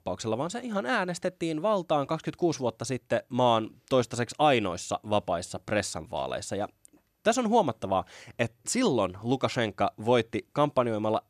vaan se ihan äänestettiin valtaan 26 vuotta sitten maan toistaiseksi ainoissa vapaissa pressanvaaleissa. Ja tässä on huomattavaa, että silloin Lukashenka voitti kampanjoimalla